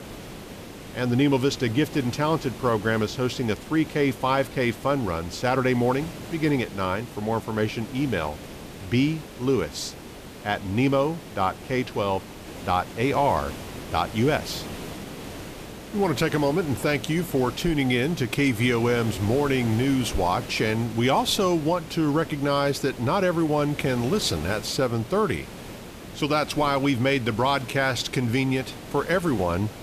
And the Nemo Vista Gifted and Talented Program is hosting a 3K, 5K fun run Saturday morning, beginning at 9. For more information, email B. at nemo.k12.ar.us. We want to take a moment and thank you for tuning in to KVOM's Morning News Watch, and we also want to recognize that not everyone can listen at 7:30, so that's why we've made the broadcast convenient for everyone